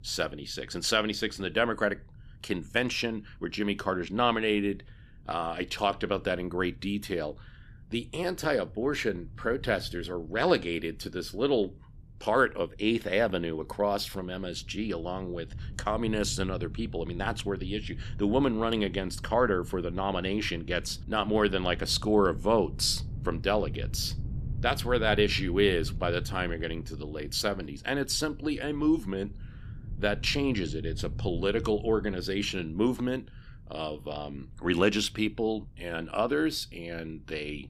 76 and 76 in the Democratic convention where Jimmy Carter's nominated. Uh, I talked about that in great detail. The anti-abortion protesters are relegated to this little part of Eighth Avenue across from MSG, along with communists and other people. I mean, that's where the issue. The woman running against Carter for the nomination gets not more than like a score of votes from delegates. That's where that issue is. By the time you're getting to the late '70s, and it's simply a movement that changes it. It's a political organization and movement. Of um, religious people and others, and they